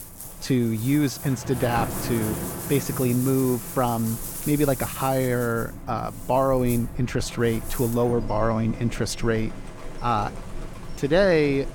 to use Instadap to basically move from maybe like a higher uh, borrowing interest rate to a lower borrowing interest rate. Uh, Today,